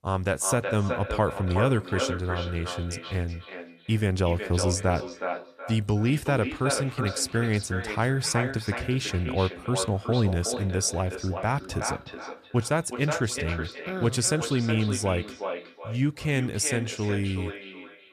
um, that set them apart from the other Christian denominations and evangelicals is that the belief that a person can experience entire sanctification or personal holiness in this life through baptism, which that's interesting, oh. which essentially means like. You can essentially